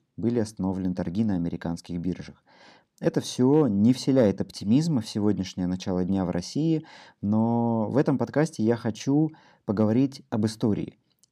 были остановлены торги на американских биржах. Это все не вселяет оптимизма в сегодняшнее начало дня в России, но в этом подкасте я хочу поговорить об истории